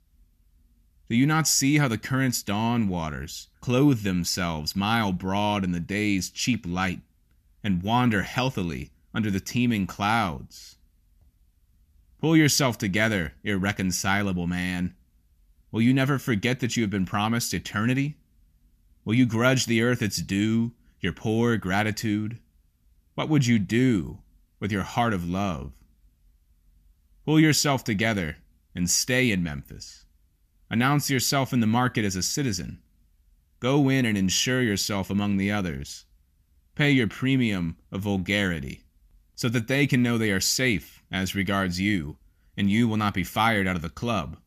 Do you not see how the current's dawn waters clothe themselves mile broad in the day's cheap light and wander healthily under the teeming clouds? Pull yourself together, irreconcilable man. Will you never forget that you have been promised eternity? Will you grudge the earth its due, your poor gratitude? What would you do with your heart of love? Pull yourself together and stay in Memphis. Announce yourself in the market as a citizen. Go in and insure yourself among the others. Pay your premium of vulgarity so that they can know they are safe as regards you and you will not be fired out of the club